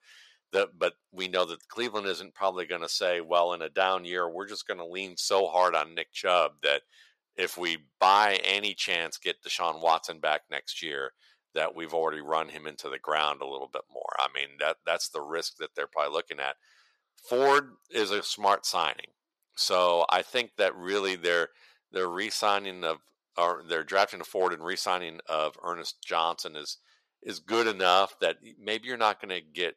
The but we know that Cleveland isn't probably going to say, "Well, in a down year, we're just going to lean so hard on Nick Chubb that if we by any chance get Deshaun Watson back next year." that we've already run him into the ground a little bit more. I mean that that's the risk that they're probably looking at. Ford is a smart signing. So I think that really their their re-signing of or their drafting of Ford and re-signing of Ernest Johnson is is good enough that maybe you're not going to get